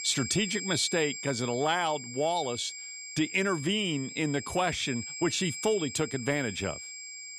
strategic mistake because it allowed Wallace to intervene in the question, which he fully took advantage of.